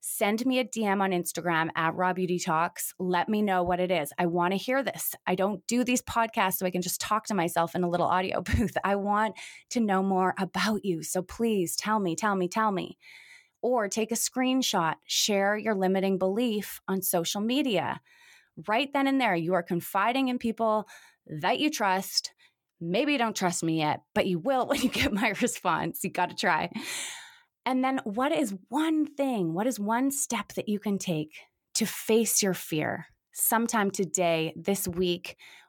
Send me a DM on Instagram at rawbeautytalks. Let me know what it is. I wanna hear this. I don't do these podcasts so I can just talk to myself in a little audio booth. I want to know more about you. So please tell me, tell me, tell me. Or take a screenshot, share your limiting belief on social media. Right then and there, you are confiding in people. That you trust. Maybe you don't trust me yet, but you will when you get my response. You got to try. And then, what is one thing, what is one step that you can take to face your fear sometime today, this week?